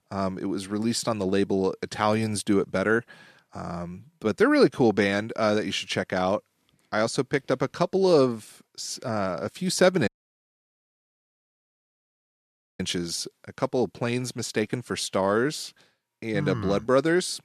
Um, it was released on the label Italians Do It Better. Um, but they're a really cool band uh, that you should check out. I also picked up a couple of, uh, a few 7-inches, a couple of Planes Mistaken for Stars and hmm. a Blood